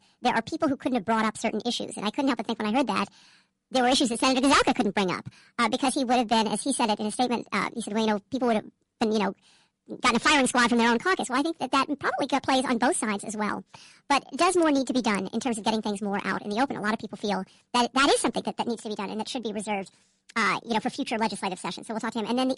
there are people who couldn't have brought up certain issues. And I couldn't help but think when I heard that, there were issues that Senator Gazelka couldn't bring up uh, because he would have been, as he said it in his statement, uh, he said, well, you know, people would have been, you know, gotten a firing squad from their own caucus. Well, I think that that probably plays on both sides as well. But does more need to be done in terms of getting things more out in the open? A lot of people feel. That that is something that, that needs to be done, and that should be reserved, uh, you know, for future legislative sessions. So we'll talk to him. And then the